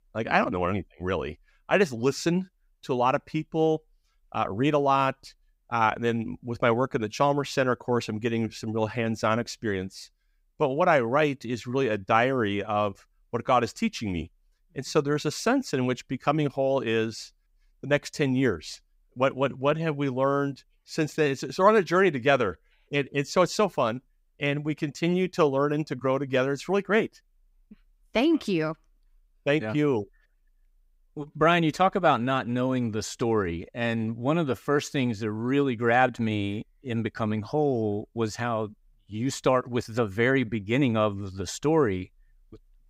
Like, I don't know anything really. I just listen to a lot of people, uh, read a lot. Uh, and then with my work in the Chalmers Center course, I'm getting some real hands on experience. But what I write is really a diary of what God is teaching me. And so there's a sense in which becoming whole is the next 10 years. What what what have we learned since then? It's, it's, it's on a journey together. And it, so it's so fun. And we continue to learn and to grow together. It's really great. Thank you. Thank you. Yeah. Well, Brian, you talk about not knowing the story. And one of the first things that really grabbed me in becoming whole was how. You start with the very beginning of the story with